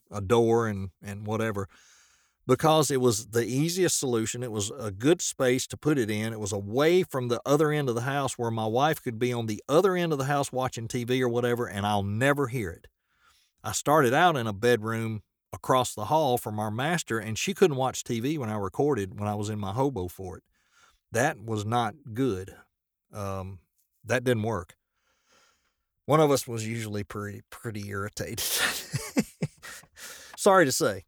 a door and and whatever. Because it was the easiest solution it was a good space to put it in it was away from the other end of the house where my wife could be on the other end of the house watching TV or whatever and I'll never hear it. I started out in a bedroom across the hall from our master and she couldn't watch TV when I recorded when I was in my hobo for it That was not good um, that didn't work. One of us was usually pretty pretty irritated sorry to say,